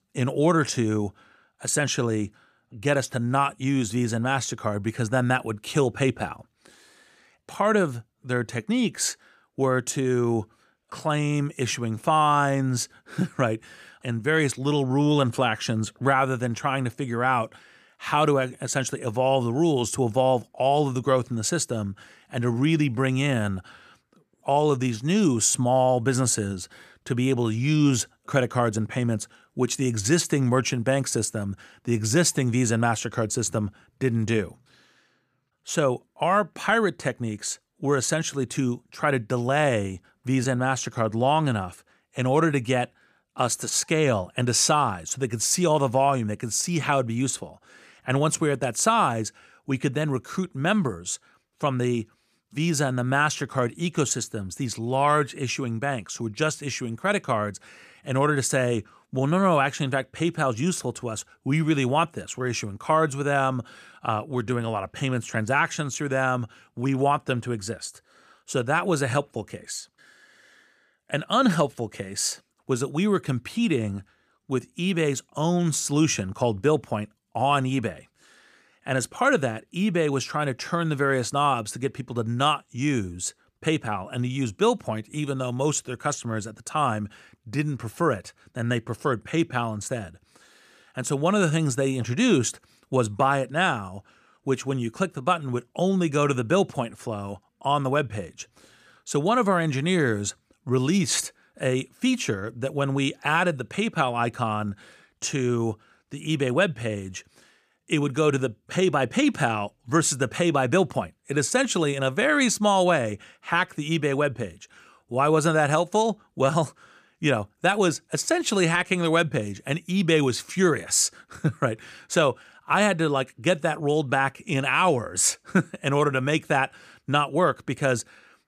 in order to essentially get us to not use Visa and MasterCard because then that would kill PayPal. Part of their techniques were to claim issuing fines, right, and various little rule inflections rather than trying to figure out how to essentially evolve the rules to evolve all of the growth in the system and to really bring in. All of these new small businesses to be able to use credit cards and payments, which the existing merchant bank system, the existing Visa and MasterCard system didn't do. So, our pirate techniques were essentially to try to delay Visa and MasterCard long enough in order to get us to scale and to size so they could see all the volume, they could see how it'd be useful. And once we we're at that size, we could then recruit members from the Visa and the Mastercard ecosystems; these large issuing banks who are just issuing credit cards, in order to say, "Well, no, no, actually, in fact, PayPal's useful to us. We really want this. We're issuing cards with them. Uh, we're doing a lot of payments transactions through them. We want them to exist." So that was a helpful case. An unhelpful case was that we were competing with eBay's own solution called Billpoint on eBay. And as part of that, eBay was trying to turn the various knobs to get people to not use PayPal and to use Billpoint, even though most of their customers at the time didn't prefer it and they preferred PayPal instead. And so, one of the things they introduced was Buy It Now, which, when you click the button, would only go to the Billpoint flow on the web page. So, one of our engineers released a feature that, when we added the PayPal icon to the eBay web page, it would go to the Pay by PayPal versus the Pay by billpoint It essentially, in a very small way, hacked the eBay webpage. Why wasn't that helpful? Well, you know, that was essentially hacking their webpage, and eBay was furious. right. So I had to like get that rolled back in hours in order to make that not work because